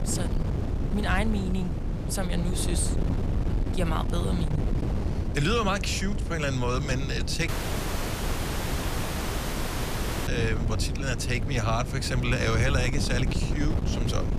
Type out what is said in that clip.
sådan, min egen mening, som jeg nu synes giver meget bedre mening. Det lyder meget cute på en eller anden måde, men uh, teksten uh, hvor titlen er Take Me Hard for eksempel, er jo heller ikke særlig cute som sådan.